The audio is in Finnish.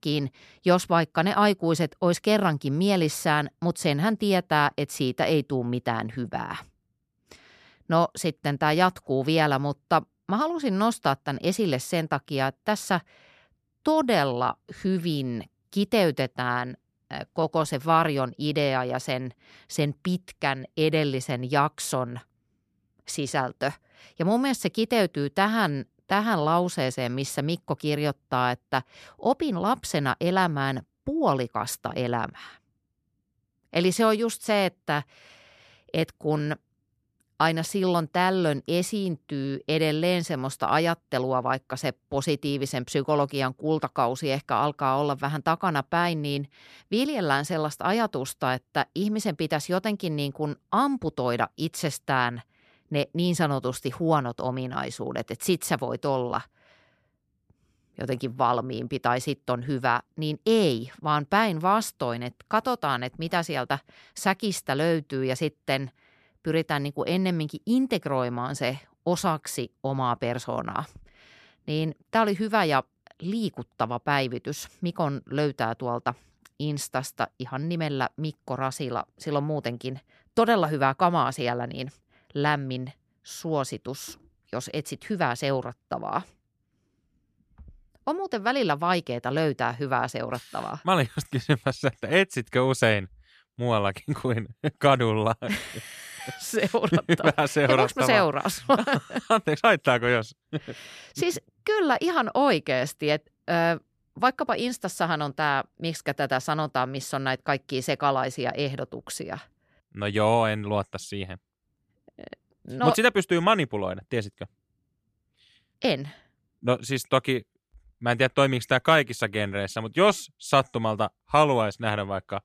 jos vaikka ne aikuiset olisi kerrankin mielissään, mutta sen hän tietää, että siitä ei tuu mitään hyvää. No sitten tämä jatkuu vielä, mutta mä halusin nostaa tämän esille sen takia, että tässä todella hyvin kiteytetään koko se varjon idea ja sen, sen pitkän edellisen jakson sisältö. Ja mun mielestä se kiteytyy tähän, tähän lauseeseen, missä Mikko kirjoittaa, että opin lapsena elämään puolikasta elämää. Eli se on just se, että, että kun aina silloin tällöin esiintyy edelleen semmoista ajattelua, vaikka se positiivisen psykologian kultakausi ehkä alkaa olla vähän takana päin, niin viljellään sellaista ajatusta, että ihmisen pitäisi jotenkin niin kuin amputoida itsestään ne niin sanotusti huonot ominaisuudet, että sit sä voit olla jotenkin valmiimpi tai sitten on hyvä, niin ei, vaan päinvastoin, että katsotaan, että mitä sieltä säkistä löytyy ja sitten Pyritään niin kuin ennemminkin integroimaan se osaksi omaa persoonaa. Niin Tämä oli hyvä ja liikuttava päivitys. Mikon löytää tuolta Instasta ihan nimellä Mikko Rasila. Sillä on muutenkin todella hyvää kamaa siellä, niin lämmin suositus, jos etsit hyvää seurattavaa. On muuten välillä vaikeaa löytää hyvää seurattavaa. Mä olin just kysymässä, että etsitkö usein muuallakin kuin kadulla? <tos-> nyt Vähän seurattavaa. seuraa Anteeksi, haittaako jos? Siis kyllä ihan oikeasti, että vaikkapa Instassahan on tämä, miksi tätä sanotaan, missä on näitä kaikkia sekalaisia ehdotuksia. No joo, en luotta siihen. No, mutta sitä pystyy manipuloida, tiesitkö? En. No siis toki, mä en tiedä toimiiko tämä kaikissa genreissä, mutta jos sattumalta haluaisi nähdä vaikka